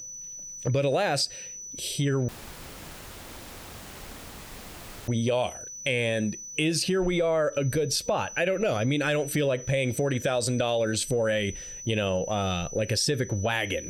but alas, here we are, and is here we are a good spot. I don't know. I mean, I don't feel like paying $40,000 for a, you know, uh like a Civic wagon